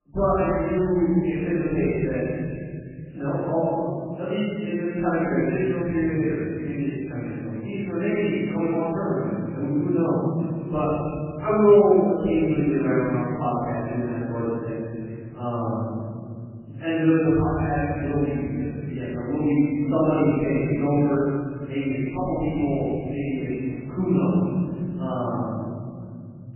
but I do anticipate that, you know, I'll, I'll at least in this kind of transitional period, or maybe it's a transitional season, or maybe you know it's long term. Who, who knows? But I will occasionally be around on the podcast, doing that sort of thing, um, and the the podcast will be here again. There will be somebody who takes this over. Maybe it's a couple people. Maybe it's who knows um